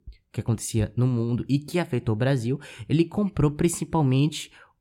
que acontecia no mundo e que afetou o Brasil ele comprou principalmente